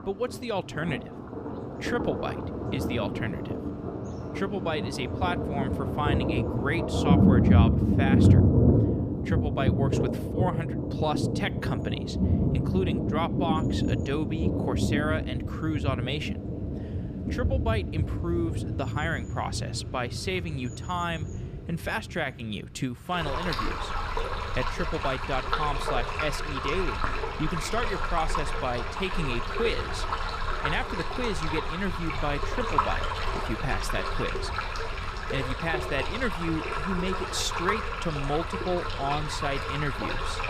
but what's the alternative? Triplebyte is the alternative. Triplebyte is a platform for finding a great software job faster. Triplebyte works with 400 plus tech companies. Including Dropbox, Adobe, Coursera, and Cruise Automation, Triplebyte improves the hiring process by saving you time and fast-tracking you to final interviews. At triplebyte.com/se daily, you can start your process by taking a quiz, and after the quiz, you get interviewed by Triplebyte. If you pass that quiz, and if you pass that interview, you make it straight to multiple on-site interviews.